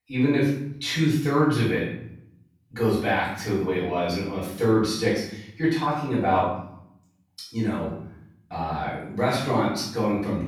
even if two-thirds of it goes back to the way it was and a third sticks you're talking about you know uh restaurants going from